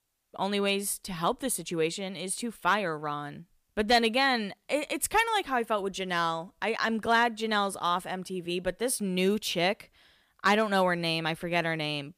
only ways to help the situation is to fire ron but then again it, it's kind of like how i felt with janelle I, i'm glad janelle's off mtv but this new chick i don't know her name i forget her name